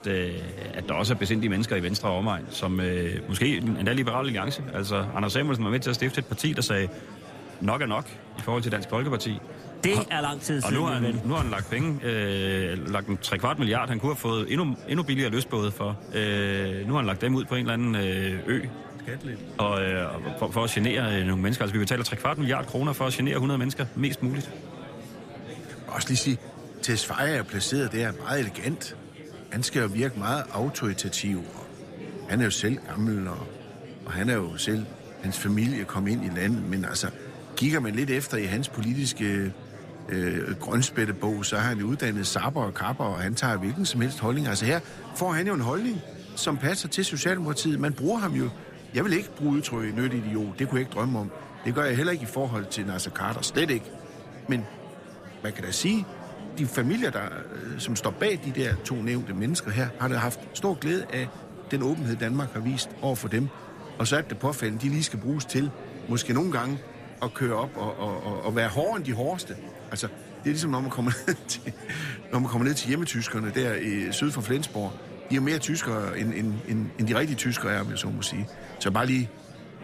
øh, at der også er besindige mennesker i Venstre og som øh, måske en der liberal alliance. Altså, Anders Samuelsen var med til at stifte et parti, der sagde nok er nok i forhold til Dansk Folkeparti. Det er lang tid siden, og nu har han, siden. han, Nu har han lagt penge, øh, lagt en tre kvart milliard, han kunne have fået endnu, endnu billigere løsbåde for. Øh, nu har han lagt dem ud på en eller anden ø. Øh, øh. Lidt. og øh, for, for at genere nogle mennesker. Altså, vi betaler 3,25 milliard kroner for at genere 100 mennesker, mest muligt. Jeg må også lige sige, Tess er placeret der meget elegant. Han skal jo virke meget autoritativ, og han er jo selv gammel, og, og han er jo selv, hans familie kom ind i landet, men altså, kigger man lidt efter i hans politiske øh, grønspættebog, så har han uddannet sapper og kapper, og han tager hvilken som helst holdning. Altså her får han jo en holdning, som passer til Socialdemokratiet. Man bruger ham jo, jeg vil ikke bruge udtryk nyt idiot. Det kunne jeg ikke drømme om. Det gør jeg heller ikke i forhold til Nasser Carter. Slet ikke. Men man kan da sige, de familier, der, som står bag de der to nævnte mennesker her, har da haft stor glæde af den åbenhed, Danmark har vist over for dem. Og så er det at de lige skal bruges til, måske nogle gange, at køre op og, og, og være hårdere end de hårdeste. Altså, det er ligesom, når man, kommer ned til, når man kommer ned til hjemmetyskerne der i syd for Flensborg, de er mere tyskere, end, end, end, end de rigtige tyskere er, om jeg så må sige. Så bare lige